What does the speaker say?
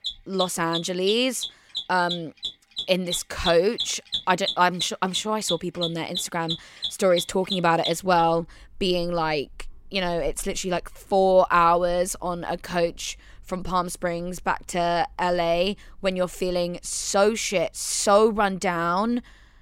los angeles um in this coach i don't i'm sure, I'm sure i saw people on their instagram stories talking about it as well being like you know it's literally like four hours on a coach from Palm Springs back to LA when you're feeling so shit so run down